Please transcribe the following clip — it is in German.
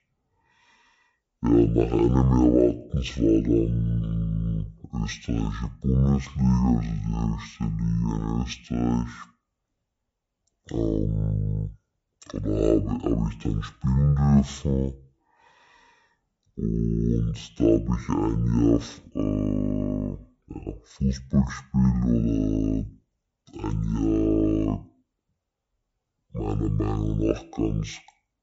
ja, nach einem Erwartens war dann österreichische Bundesliga, also die höchste Liga in Österreich, ähm, oder habe hab ich dann spielen dürfen. Und da habe ich ein Jahr äh, ja, Fußball gespielt oder ein Jahr meiner Meinung nach ganz